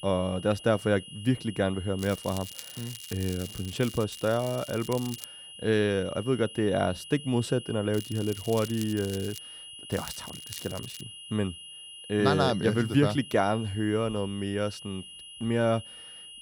og det er også derfor, jeg virkelig gerne vil høre mere fra ham. Mm. Øh, potentielt på et større album. Øh, og jeg ved godt, det er stik modsat end at lave de her lidt hurtige. Øh, det er også tavligt, det skal jeg da sige. Men, øh, nej, nej, men jeg, nej, men jeg vil virkelig gerne høre noget mere sådan. Mere